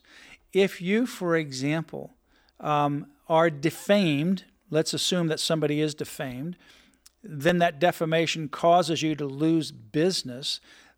if you, for example, um, are defamed, let's assume that somebody is defamed, then that defamation causes you to lose business.